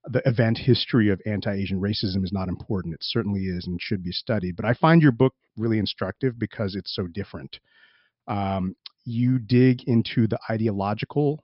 The event history of anti Asian racism is not important. It certainly is and should be studied. But I find your book really instructive because it's so different. Um, you dig into the ideological